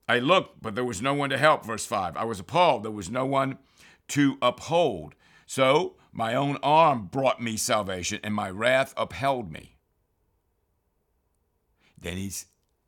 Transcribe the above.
I looked, but there was no one to help. Verse five. I was appalled. There was no one to uphold. So my own arm brought me salvation, and my wrath upheld me. Then he's